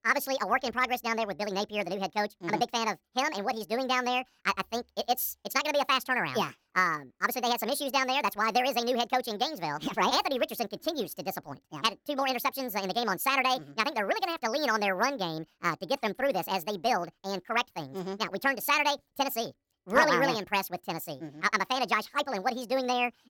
obviously a work in progress down there with Billy Napier, the new head coach. Mm-hmm. I'm a big fan of him and what he's doing down there. I, I think it, it's it's not going to be a fast turnaround. Yeah. Uh, obviously, they had some issues down there. That's why there is a new head coach in Gainesville. right. Anthony Richardson continues to disappoint. Yeah. Had two more interceptions in the game on Saturday. Mm-hmm. Now, I think they're really going to have to lean on their run game uh, to get them through this as they build and correct things. Mm-hmm. Now, we turn to Saturday, Tennessee. Really, oh, wow. really yeah. impressed with Tennessee. Mm-hmm. I- I'm a fan of Josh Heupel and what he's doing there